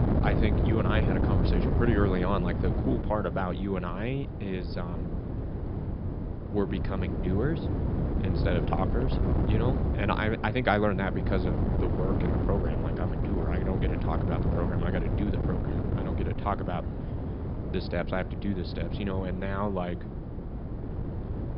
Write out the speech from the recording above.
I think you and I had a conversation pretty early on. Like the cool part about you and I is, um. We're becoming doers instead of talkers, you know? And I, I think I learned that because of the work and the program. Like I'm a doer. I don't get to talk about the program. I gotta do the program. I don't get to talk about the steps. I have to do the steps. You know, and now like